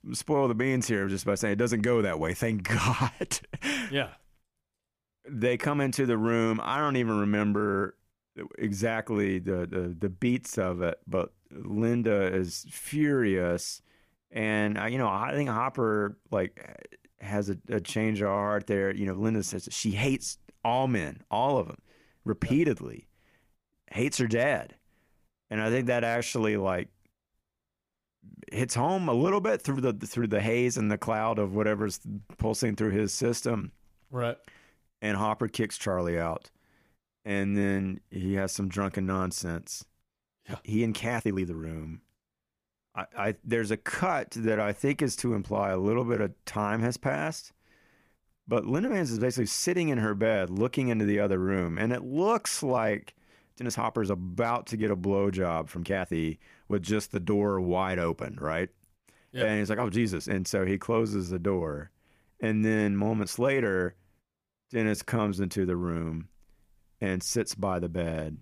spoil the beans here just by saying it doesn't go that way. Thank God. Yeah. They come into the room. I don't even remember exactly the the, the beats of it, but Linda is furious, and I you know I think Hopper like has a, a change of heart there. You know Linda says she hates all men, all of them, repeatedly. Yeah hates her dad. And I think that actually like hits home a little bit through the through the haze and the cloud of whatever's pulsing through his system. Right. And Hopper kicks Charlie out. And then he has some drunken nonsense. Yeah. He and Kathy leave the room. I, I there's a cut that I think is to imply a little bit of time has passed. But Linda Vance is basically sitting in her bed looking into the other room and it looks like Dennis Hopper is about to get a blowjob from Kathy with just the door wide open, right? Yeah. And he's like, oh, Jesus. And so he closes the door. And then moments later, Dennis comes into the room and sits by the bed